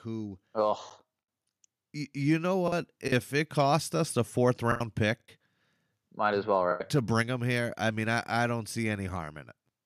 Who, y- you know what? If it cost us the fourth round pick, might as well, right, to bring him here. I mean, I, I don't see any harm in it.